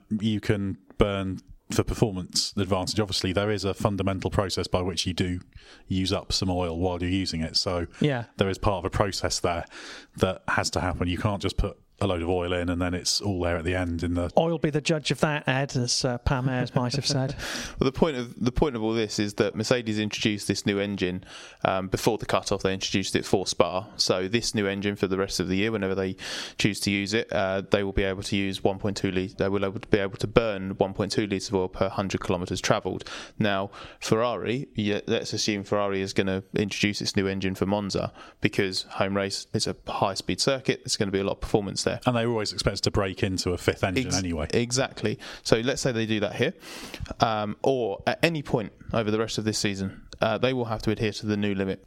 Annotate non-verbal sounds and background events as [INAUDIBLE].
you can burn. For performance advantage, obviously there is a fundamental process by which you do use up some oil while you're using it. So yeah, there is part of a process there that has to happen. You can't just put a load of oil in and then it's all there at the end. In the oil, be the judge of that, Ed, as uh, Pam ayers might have said. But [LAUGHS] well, the point of the point of all this is that Mercedes introduced this new engine. Um, before the cutoff, they introduced it for Spa so this new engine for the rest of the year whenever they choose to use it uh, they will be able to use 1.2 liters they will be able to burn 1.2 liters of oil per 100 kilometers traveled now ferrari yeah, let's assume ferrari is going to introduce its new engine for monza because home race is a high speed circuit it's going to be a lot of performance there and they always expect to break into a fifth engine Ex- anyway exactly so let's say they do that here um, or at any point over the rest of this season uh, they will have to adhere to the new limit.